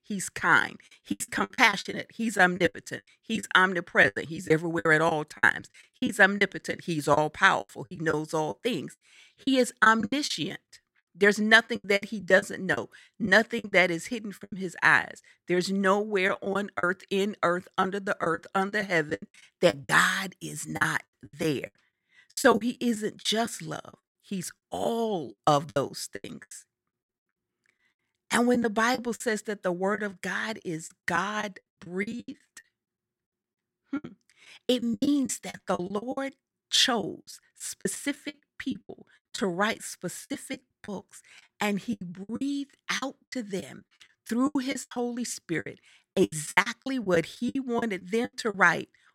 He's kind. He's compassionate. He's omnipotent. He's omnipresent. He's everywhere at all times. He's omnipotent. He's all powerful. He knows all things. He is omniscient. There's nothing that he doesn't know, nothing that is hidden from his eyes. There's nowhere on earth, in earth, under the earth, under heaven that God is not there. So, he isn't just love. He's all of those things. And when the Bible says that the Word of God is God breathed, hmm, it means that the Lord chose specific people to write specific books and he breathed out to them through his Holy Spirit exactly what he wanted them to write